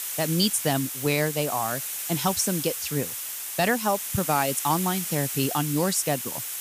that meets them where they are and helps them get through. BetterHelp provides online therapy on your schedule.